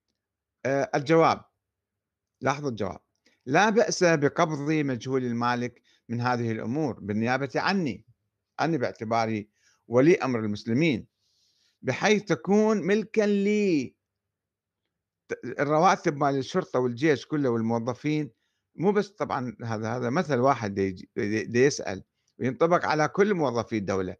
آه الجواب لاحظوا الجواب لا بأس بقبض مجهول المالك من هذه الامور بالنيابه عني عني باعتباري ولي امر المسلمين بحيث تكون ملكا لي الرواتب مال الشرطه والجيش كله والموظفين مو بس طبعا هذا هذا مثل واحد دي يجي دي يسال وينطبق على كل موظفي الدوله